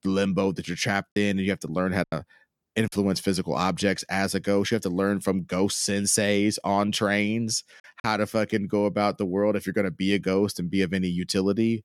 limbo that you're trapped in and you have to learn how to Influence physical objects as a ghost. You have to learn from ghost sensei's on trains how to fucking go about the world if you're going to be a ghost and be of any utility